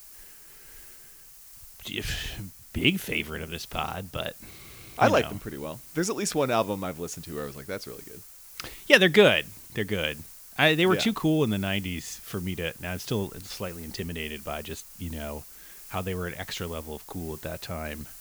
big favorite of this pod, but you I like know. them pretty well. There's at least one album I've listened to where I was like, "That's really good." Yeah, they're good. They're good. I, they were yeah. too cool in the '90s for me to. Now I'm still slightly intimidated by just you know. How they were an extra level of cool at that time.